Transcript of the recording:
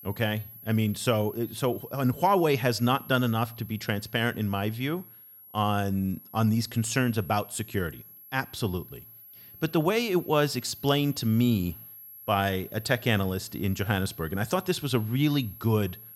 Okay? I mean, so, so, and Huawei has not done enough to be transparent, in my view, on, on these concerns about security. Absolutely. But the way it was explained to me by a tech analyst in Johannesburg, and I thought this was a really good